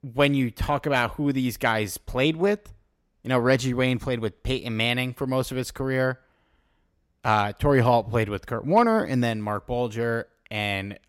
when you talk about who these guys played with. You know, Reggie Wayne played with Peyton Manning for most of his career. Uh, Torrey Hall played with Kurt Warner and then Mark Bolger. And